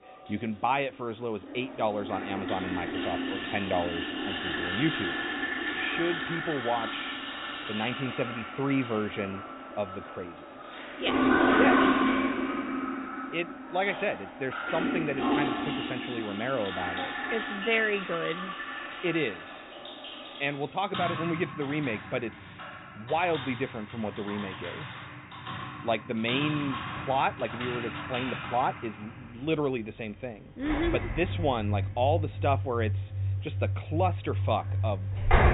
you can buy it for as low as $8 on amazon and microsoft or $10 on google and youtube should people watch the 1973 version of the crazies yes yes it like i said it, there's something that is kind of quintessentially romero about it it's very good it is and we'll talk about it when we get to the remake but it's Wildly different from what the remake is. Like the main plot, like if you were to explain the plot, is literally the same thing. Mm-hmm. But this one, like all the stuff where it's just the clusterfuck of